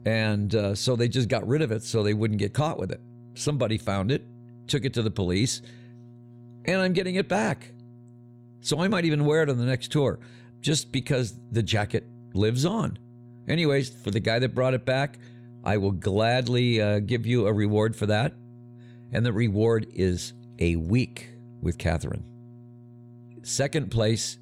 And uh, so they just got rid of it so they wouldn't get caught with it. Somebody found it, took it to the police, and I'm getting it back. So I might even wear it on the next tour just because the jacket lives on. Anyways, for the guy that brought it back, I will gladly uh, give you a reward for that. And the reward is a week with Catherine. Second place,